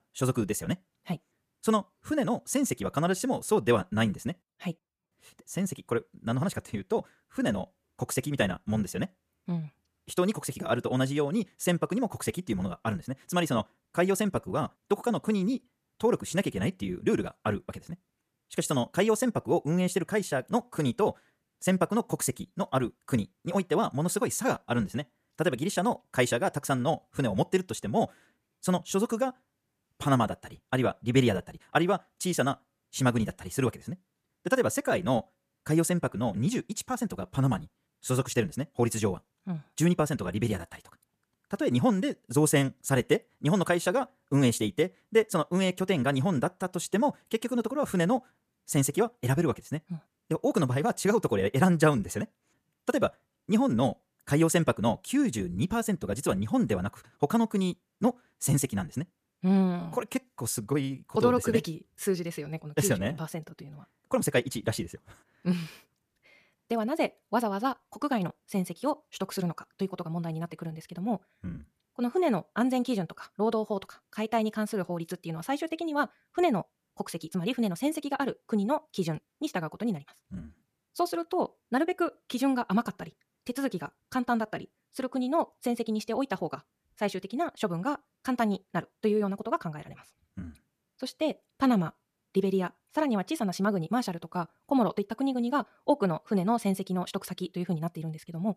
所属ですよねはいその船の船籍は必ずしもそうではないんですねはい船籍これ何の話かっていうと船の国籍みたいなもんですよねうん人に国籍があると同じように船舶にも国籍っていうものがあるんですねつまりその海洋船舶はどこかの国に登録しなきゃいけないっていうルールがあるわけですねしかしその海洋船舶を運営している会社の国と船舶の国籍のある国においてはものすごい差があるんですね例えばギリシャの会社がたくさんの船を持っているとしてもその所属がパナマだったりあるいはリベリアだったりあるいは小さな島国だったりするわけですねで。例えば世界の海洋船舶の21%がパナマに所属してるんですね法律上は。12%がリベリアだったりとか。たとえば日本で造船されて日本の会社が運営していて。でその運営拠点が日本だったとしても結局のところは船の船籍は選べるわけですね、うん、で多くの場合は違うところで選んじゃうんですよね例えば日本の海洋船舶の92%が実は日本ではなく他の国の船籍なんですねうんこれ結構すごいことですね驚くべき数字ですよねこの92%、ね、というのはこれも世界一らしいですよ 、うん、ではなぜわざわざ国外の船籍を取得するのかということが問題になってくるんですけども、うん、この船の安全基準とか労働法とか解体に関する法律っていうのは最終的には船の国籍つまり船の船籍がある国の基準に従うことになります。うん、そうするるとなるべく基準が甘かったり手続きが簡単だったりする国の戦績にしておいた方が最終的な処分が簡単になるというようなことが考えられます、うん、そしてパナマリベリアさらには小さな島国マーシャルとかコモロといった国々が多くの船の戦績の取得先という風うになっているんですけども